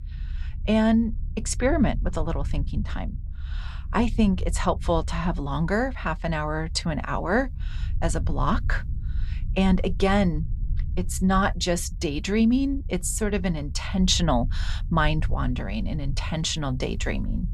and experiment with a little thinking time i think it's helpful to have longer half an hour to an hour as a block and again it's not just daydreaming it's sort of an intentional mind wandering an intentional daydreaming